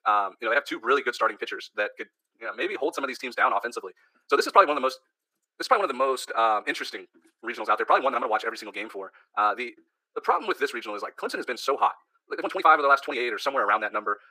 you know they have two really good starting pitchers that could you know, maybe hold some of these teams down offensively so this is probably one of the most this is probably one of the most um, interesting Regionals out there, probably one that I'm going to watch every single game for. Uh, the the problem with this regional is like Clemson has been so hot; they've won 25 of the last 28, or somewhere around that number,